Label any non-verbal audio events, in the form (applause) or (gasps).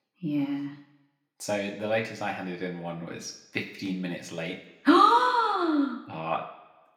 Yeah. So, the latest I handed in one was 15 minutes late. (gasps) uh,